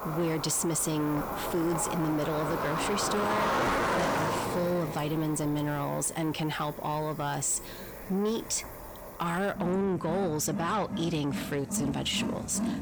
we're dismissing foods in the middle of the grocery store that are full of vitamins and minerals and can help all of us meet. Our own goals about eating fruits and vegetables.